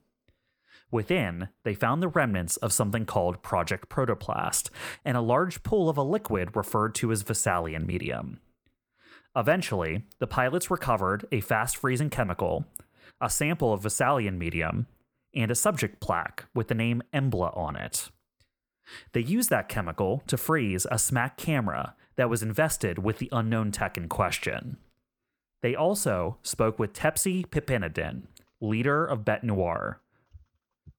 Within, they found the remnants of something called Project Protoplast and a large pool of a liquid referred to as Vesalian medium. Eventually, the pilots recovered a fast freezing chemical, a sample of Vesalian medium, and a subject plaque with the name Embla on it. They used that chemical to freeze a smack camera. That was invested with the unknown tech in question. They also spoke with Tepsi Pipinadin, leader of Bet Noir,